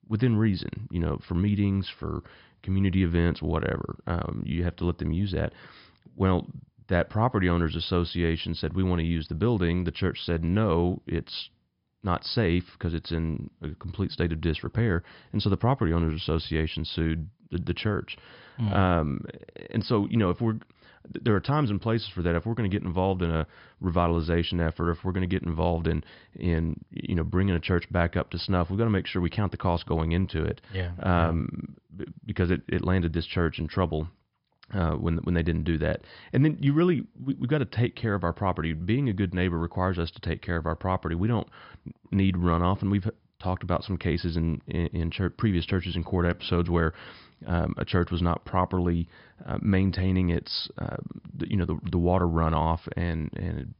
within reason you know for meetings for community events whatever um, you have to let them use that well that property owners association said we want to use the building. The church said no, it's not safe because it's in a complete state of disrepair. And so the property owners association sued the, the church. Mm-hmm. Um, and so, you know, if we're there are times and places for that. If we're going to get involved in a revitalization effort, if we're going to get involved in, in, you know, bringing a church back up to snuff, we've got to make sure we count the cost going into it yeah, um, yeah. because it, it landed this church in trouble. Uh, when when they didn't do that, and then you really we, we've got to take care of our property. Being a good neighbor requires us to take care of our property. We don't need runoff, and we've talked about some cases in in, in church, previous churches and court episodes where um, a church was not properly uh, maintaining its uh, the, you know the, the water runoff, and and